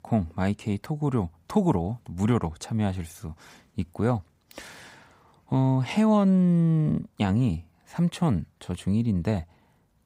콩 마이케이 톡으로, 톡으로 무료로 참여하실 수 있고요 어회원 양이 삼천저중 1인데